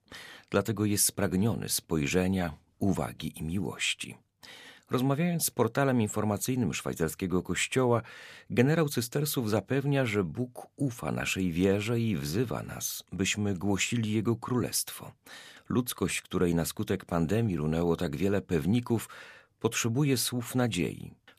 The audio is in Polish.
Dlatego jest spragniony spojrzenia, uwagi i miłości. Rozmawiając z portalem informacyjnym szwajcarskiego kościoła, generał cystersów zapewnia, że Bóg ufa naszej wierze i wzywa nas, byśmy głosili jego królestwo. Ludzkość, której na skutek pandemii runęło tak wiele pewników, potrzebuje słów nadziei.